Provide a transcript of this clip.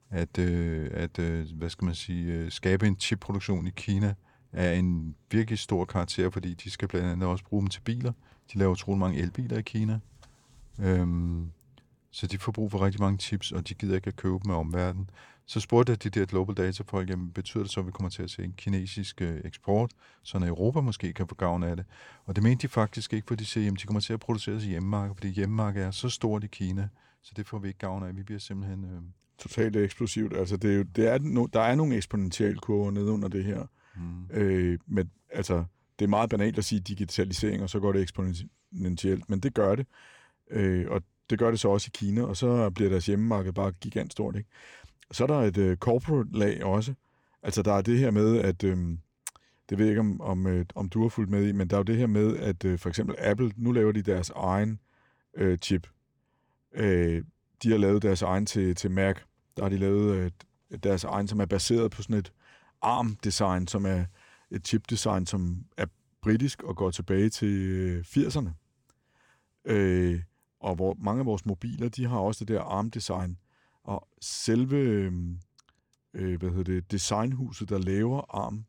at, at hvad skal man sige, skabe en chipproduktion i Kina af en virkelig stor karakter, fordi de skal blandt andet også bruge dem til biler. De laver utrolig mange elbiler i Kina. Så de får brug for rigtig mange chips, og de gider ikke at købe dem af omverdenen så spurgte de der global data folk, jamen, betyder det så, at vi kommer til at se en kinesisk øh, eksport, så når Europa måske kan få gavn af det? Og det mente de faktisk ikke, for de sagde, jamen, de kommer til at producere det i hjemmemarked, fordi hjemmarked er så stort i Kina, så det får vi ikke gavn af, vi bliver simpelthen... Øh... Totalt eksplosivt. Altså, det er jo, det er no, der er nogle eksponentielle kurver nede under det her. Mm. Øh, men, altså, det er meget banalt at sige digitalisering, og så går det eksponentielt, men det gør det. Øh, og det gør det så også i Kina, og så bliver deres hjemmarked bare gigantstort, ikke? Så er der et øh, corporate lag også. Altså der er det her med, at, øh, det ved jeg ikke om, om, om du har fulgt med i, men der er jo det her med, at øh, for eksempel Apple, nu laver de deres egen øh, chip. Øh, de har lavet deres egen til, til Mac. Der har de lavet øh, deres egen, som er baseret på sådan et Arm-design, som er et chip-design, som er britisk og går tilbage til øh, 80'erne. Øh, og hvor mange af vores mobiler, de har også det der Arm-design. Og selve øh, hvad hedder det, designhuset, der laver